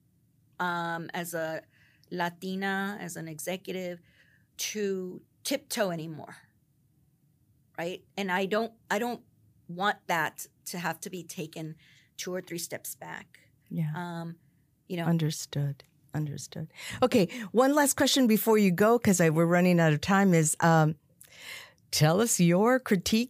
um, as a Latina, as an executive, to tiptoe anymore. Right, and I don't, I don't want that to have to be taken two or three steps back. Yeah, um, you know, understood, understood. Okay, one last question before you go, because we're running out of time. Is um, tell us your